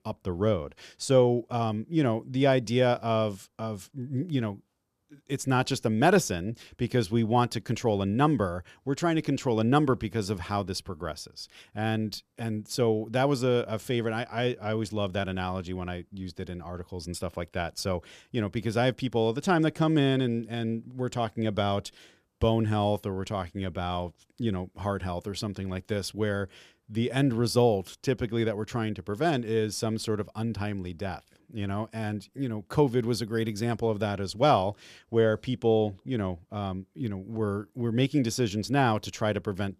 up the road. So um, you know, the idea of of you know it's not just a medicine because we want to control a number we're trying to control a number because of how this progresses and and so that was a, a favorite i i, I always love that analogy when i used it in articles and stuff like that so you know because i have people all the time that come in and and we're talking about bone health or we're talking about you know heart health or something like this where the end result typically that we're trying to prevent is some sort of untimely death, you know, and, you know, COVID was a great example of that as well, where people, you know, um, you know, we're, we're making decisions now to try to prevent